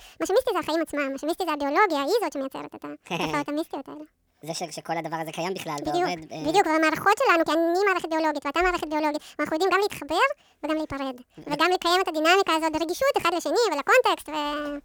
מה שמיסטי זה החיים עצמם, מה שמיסטי זה הביולוגיה, היא זאת שמייצרת את התופעות המיסטיות האלה. זה ש, שכל הדבר הזה קיים בכלל בדיוק, ועובד... בדיוק, בדיוק, uh... והמערכות שלנו, כי אני מערכת ביולוגית ואתה מערכת ביולוגית, ואנחנו יודעים גם להתחבר וגם להיפרד, ו... וגם לקיים את הדינמיקה הזאת ברגישות אחד לשני ולקונטקסט ו...